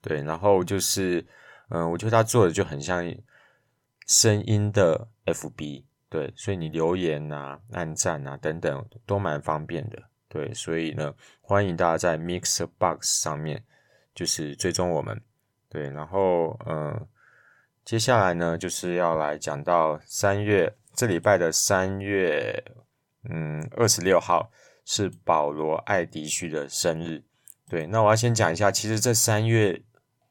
对。然后就是，嗯，我觉得他做的就很像声音的 FB，对。所以你留言啊、按赞啊等等都蛮方便的，对。所以呢，欢迎大家在 Mixbox 上面就是追踪我们，对。然后，嗯。接下来呢，就是要来讲到三月这礼拜的三月，嗯，二十六号是保罗·艾迪旭的生日。对，那我要先讲一下，其实这三月